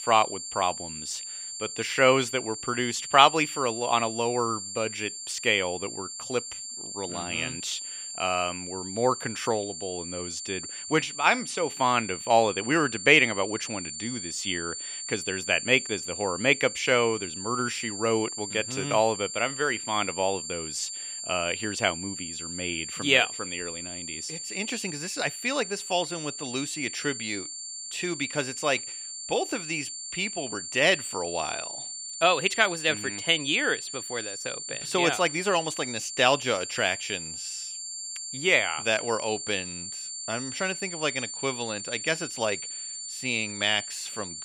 fraught with problems. But the shows that were produced probably for a, on a lower budget scale that were clip reliant. Mm-hmm. Um, were more controllable, and those did, which I'm so fond of all of it. We were debating about which one to do this year because there's that make there's the horror makeup show. There's Murder She Wrote. We'll get mm-hmm. to all of it, but I'm very fond of all of those. Uh, here's how movies are made from, yeah. the, from the early '90s. It's interesting because this is. I feel like this falls in with the Lucy attribute too, because it's like both of these people were dead for a while. Oh, Hitchcock was dead mm-hmm. for ten years before this opened. So yeah. it's like these are almost like nostalgia attractions. Yeah, that were opened. I'm trying to think of like an equivalent. I guess it's like seeing Max from